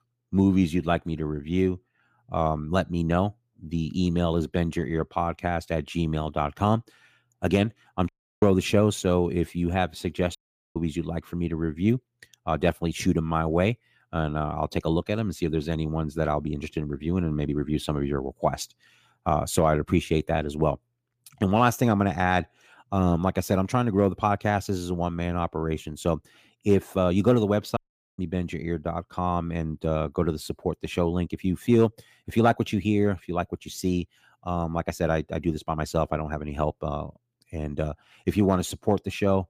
movies you'd like me to review, um, let me know. The email is bendyourearpodcast at gmail.com. Again, I'm grow the show, so if you have suggestions movies you'd like for me to review, I'll definitely shoot them my way, and uh, I'll take a look at them and see if there's any ones that I'll be interested in reviewing and maybe review some of your requests. Uh, so I'd appreciate that as well. And one last thing I'm going to add um, like I said, I'm trying to grow the podcast. This is a one man operation. So if uh, you go to the website, me bend your and, uh, go to the support the show link. If you feel, if you like what you hear, if you like what you see, um, like I said, I, I do this by myself. I don't have any help. Uh, and, uh, if you want to support the show,